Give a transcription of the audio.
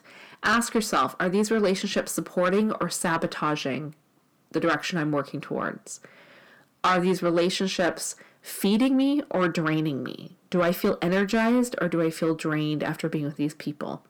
Ask yourself, are these relationships supporting or sabotaging the direction I'm working towards? Are these relationships feeding me or draining me? Do I feel energized or do I feel drained after being with these people?